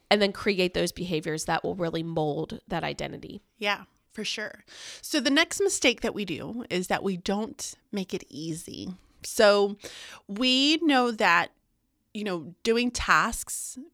And then create those behaviors that will really mold that identity. Yeah, for sure. So the next mistake that we do is that we don't make it easy. So we know that, you know, doing tasks.